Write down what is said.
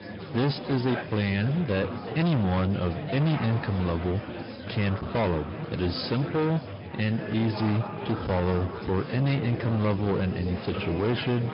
this is a plan that anyone of any income level can follow. It is simple and easy to follow for any income level in any situation.